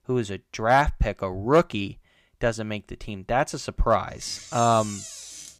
who is a draft pick, a rookie, doesn't make the team. That's a surprise. Um,